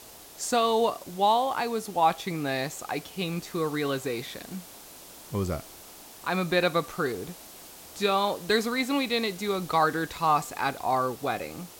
So while I was watching this, I came to a realization. What was that? I'm a bit of a prude. Don't, there's a reason we didn't do a garter toss at our wedding.